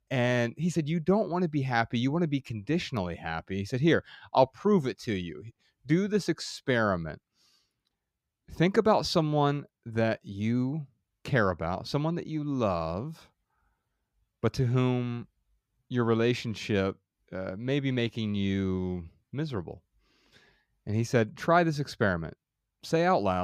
And he said, you don't want to be happy. You want to be conditionally happy. He said, here, I'll prove it to you. Do this experiment. Think about someone that you. Care about someone that you love, but to whom your relationship uh, may be making you miserable. And he said, Try this experiment. Say out